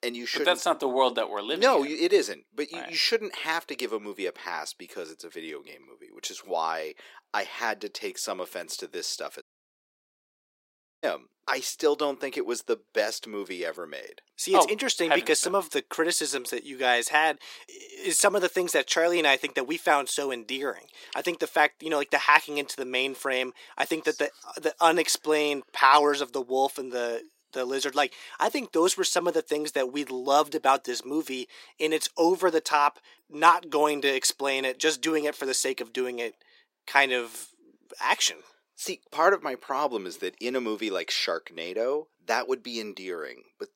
and you should that's not the world that we're living no, in. no it isn't but you, right. you shouldn't have to give a movie a pass because it's a video game movie which is why i had to take some offense to this stuff as tim i still don't think it was the best movie ever made. see it's oh, interesting because so. some of the criticisms that you guys had is some of the things that charlie and i think that we found so endearing i think the fact you know like the hacking into the mainframe i think that the the unexplained powers of the wolf and the. The lizard, like I think, those were some of the things that we loved about this movie. And it's over the top, not going to explain it, just doing it for the sake of doing it, kind of action. See, part of my problem is that in a movie like Sharknado, that would be endearing, but